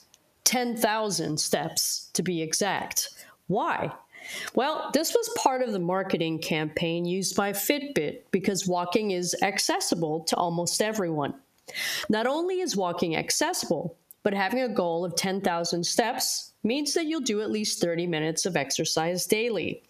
10,000 steps to be exact. Why? Well, this was part of the marketing campaign used by Fitbit because walking is accessible to almost everyone. Not only is walking accessible, But having a goal of 10,000 steps means that you'll do at least 30 minutes of exercise daily,